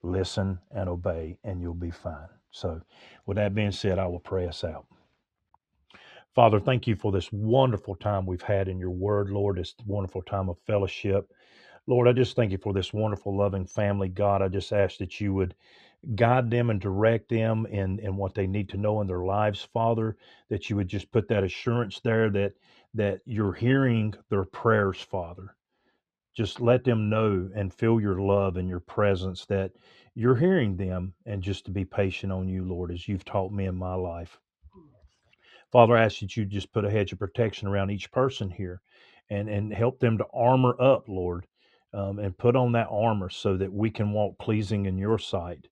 listen and obey and you'll be fine so with that being said i will pray us out father thank you for this wonderful time we've had in your word lord this wonderful time of fellowship lord i just thank you for this wonderful loving family god i just ask that you would guide them and direct them in, in what they need to know in their lives father that you would just put that assurance there that that you're hearing their prayers father just let them know and feel your love and your presence that you're hearing them and just to be patient on you, Lord, as you've taught me in my life. Father, I ask that you just put a hedge of protection around each person here and and help them to armor up, Lord, um, and put on that armor so that we can walk pleasing in your sight.